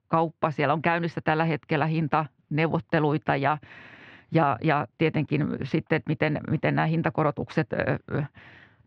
kauppa siellä on käynnissä tällä hetkellä hintaneuvotteluita ja ja, ja, tietenkin sitten, että miten, miten, nämä hintakorotukset